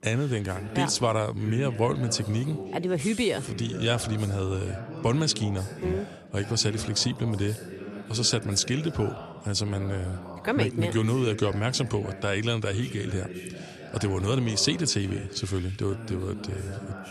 andet dengang. Ja. Dels var der mere vold med teknikken. Ja, det var hyppigere. Fordi, ja, fordi man havde øh, båndmaskiner, mm. og ikke var særlig fleksible med det. Og så satte man skilte på. Altså man, øh, det gør man ikke Man mere. gjorde noget af at gøre opmærksom på, at der er et eller andet, der er helt galt her. Og det var noget af det mest sete tv, selvfølgelig. Det var, det var et, øh, et